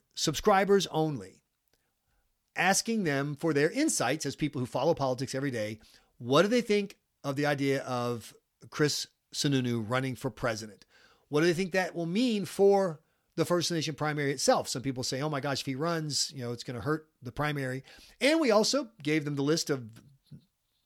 subscribers only, asking them for their insights as people who follow politics every day. What do they think of the idea of Chris Sununu running for president? What do they think that will mean for the First Nation primary itself? Some people say, oh my gosh, if he runs, you know, it's going to hurt the primary. And we also gave them the list of